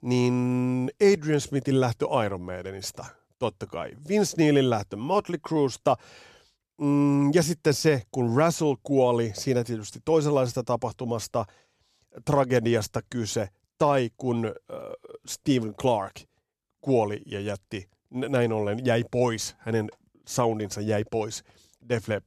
niin Adrian Smithin lähtö Iron Maidenista, totta kai. Vince Neilin lähtö Motley Cruesta. ja sitten se, kun Russell kuoli, siinä tietysti toisenlaisesta tapahtumasta, tragediasta kyse, tai kun äh, Stephen Clark kuoli ja jätti, näin ollen jäi pois hänen soundinsa jäi pois Def